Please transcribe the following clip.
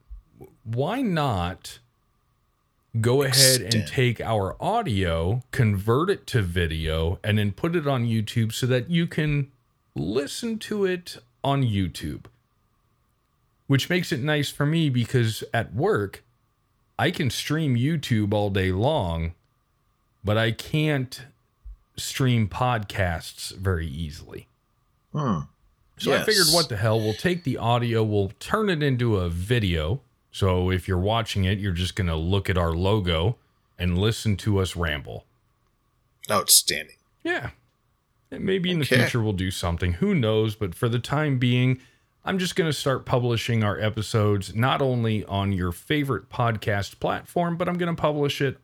why not... Go ahead Extent. and take our audio, convert it to video, and then put it on YouTube so that you can listen to it on YouTube. Which makes it nice for me because at work I can stream YouTube all day long, but I can't stream podcasts very easily. Hmm. So yes. I figured, what the hell? We'll take the audio, we'll turn it into a video. So, if you're watching it, you're just going to look at our logo and listen to us ramble. Outstanding. Yeah. Maybe okay. in the future we'll do something. Who knows? But for the time being, I'm just going to start publishing our episodes not only on your favorite podcast platform, but I'm going to publish it